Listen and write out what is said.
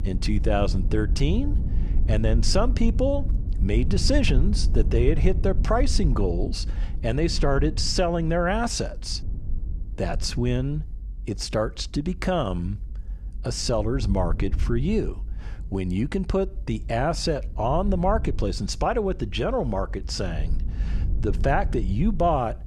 in 2013. And then some people made decisions that they had hit their pricing goals and they started selling their assets. That's when it starts to become a seller's market for you. When you can put the asset on the marketplace, in spite of what the general market's saying, the fact that you bought